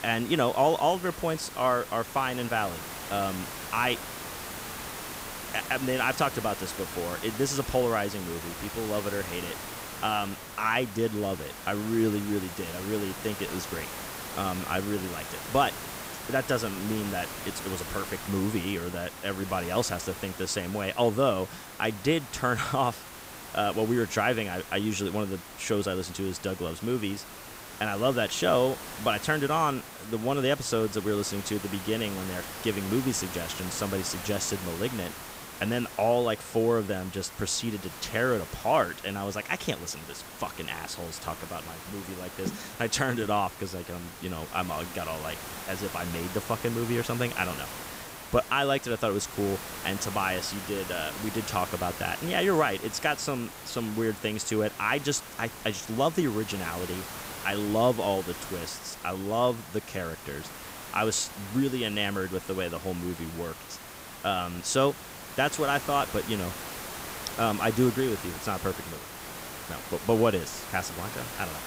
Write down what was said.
and you know, all all of your points are are fine and valid. Um, I, I mean, I've talked about this before. It, this is a polarizing movie; people love it or hate it. Um I did love it. I really really did. I really think it was great. Um I really liked it. But that doesn't mean that it's it was a perfect movie or that everybody else has to think the same way. Although I did turn off uh while we were driving I, I usually one of the shows I listen to is Doug Love's movies. And I love that show, but I turned it on the one of the episodes that we were listening to at the beginning when they're giving movie suggestions, somebody suggested Malignant and then all like four of them just proceeded to tear it apart and I was like, I can't listen to this fucking assholes talk about my movie like this. And I turned it off cuz like I'm, you know, I'm all, got all like as if I made the fucking movie or something. I don't know. But I liked it. I thought it was cool. And Tobias, you did uh, we did talk about that. And yeah, you're right. It's got some some weird things to it. I just I, I just love the originality. I love all the twists. I love the characters. I was really enamored with the way the whole movie worked. Um, so that's what I thought. But you know, um, I do agree with you. It's not a perfect movie. No, but, but what is Casablanca? I don't know.